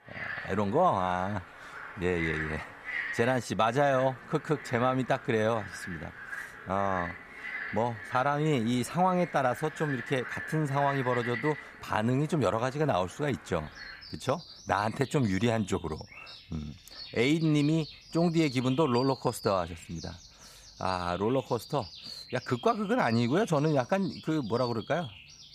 아, 이런 거? 아, 예, 예, 예. 재난씨, 맞아요. 흑흑, 제마음이딱 그래요. 하셨습니다. 어, 뭐, 사람이 이 상황에 따라서 좀 이렇게 같은 상황이 벌어져도 반응이 좀 여러 가지가 나올 수가 있죠. 그렇죠 나한테 좀 유리한 쪽으로. 음. 에잇 님이 쫑디의 기분도 롤러코스터 하셨습니다. 아, 롤러코스터? 야, 극과 극은 아니고요. 저는 약간 그, 뭐라 그럴까요?